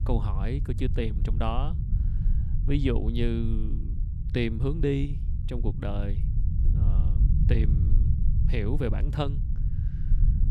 câu hỏi có chữ tìm trong đó ví dụ như tìm hướng đi trong cuộc đời uh, tìm hiểu về bản thân uh,